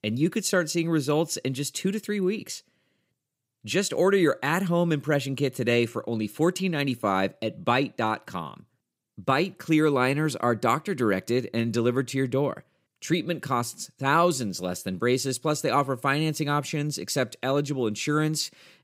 and you could start seeing results in just two to three weeks. Just order your at home impression kit today for only $14.95 at bite.com. Bite clear liners are doctor directed and delivered to your door. Treatment costs thousands less than braces, plus, they offer financing options, accept eligible insurance,